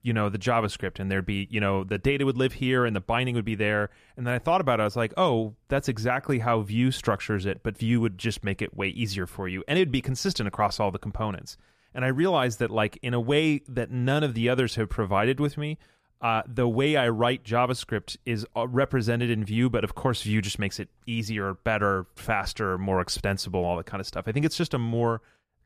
you know, the javascript and there'd be, you know, the data would live here and the binding would be there. And then I thought about it, I was like, "Oh, that's exactly how view structures it, but view would just make it way easier for you and it would be consistent across all the components." And I realized that like in a way that none of the others have provided with me. Uh, the way I write JavaScript is represented in Vue, but of course, Vue just makes it easier, better, faster, more extensible, all that kind of stuff. I think it's just a more